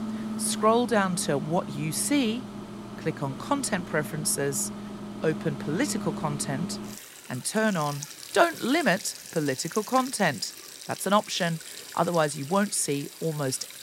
scroll down to what you see. Click on content preferences, open political content, and turn on don't limit political content. That's an option. Otherwise, you won't see almost